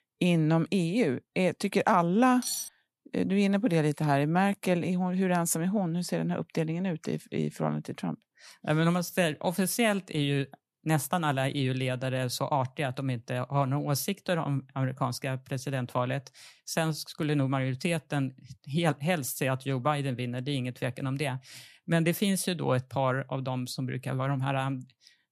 inom EU. Tycker alla, du är inne på det lite här, i Merkel, är hon, hur ensam är hon? Hur ser den här uppdelningen ut i, i förhållande till Trump? Om man säger, officiellt är ju nästan alla EU-ledare är så artiga att de inte har några åsikter om amerikanska presidentvalet. Sen skulle nog majoriteten helst se att Joe Biden vinner, det är inget tvekan om det. Men det finns ju då ett par av dem som brukar vara de här